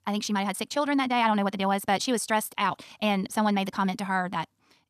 I think she might have had sick children that day. I don't know what the deal was, but she was stressed out. And someone made the comment to her that,